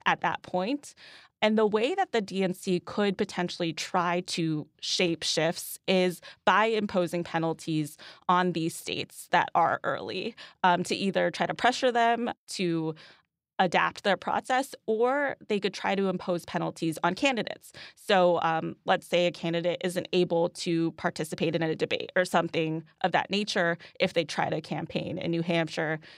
at that point. And the way that the DNC could potentially try to shape shifts is by imposing penalties on these states that are early um, to either try to pressure them to adapt their process or they could try to impose penalties on candidates. So um, let's say a candidate isn't able to participate in a debate or something of that nature, if they try to campaign in New Hampshire,